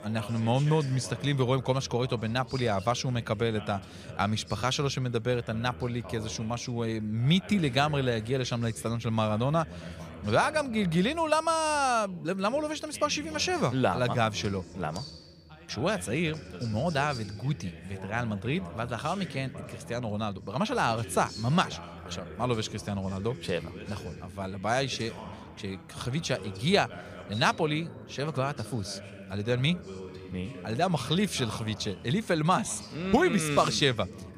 מאוד מאוד מסתכלים ורואים כל מה שקורה איתו בנפולי, האהבה שהוא מקבל, את המשפחה שלו שמדברת, הנפולי כאיזשהו משהו מיטי לגמרי להגיע לשם לאיצטדיון של מרדונה, ואגב, גילינו למה, למה הוא לובש את המספר 77 למה? על הגב שלו. למה? כשהוא היה צעיר, הוא מאוד אהב את גוטי ואת ריאל מדריד, ואז לאחר מכן את קריסטיאנו רונלדו. ברמה של ההרצה, ממש. Alors, עכשיו, מה לובש קריסטיאנו רונלדו? שבע. נכון, אבל הבעיה היא שכשחביצ'ה הגיע לנפולי, שבע כבר היה תפוס. על יודע מי? מי? על ידי המחליף של חוויצ'ה, אליפל הוא עם מספר 7.